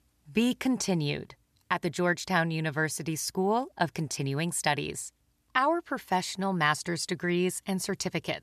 Be continued at the Georgetown University School of Continuing Studies. Our professional master's degrees and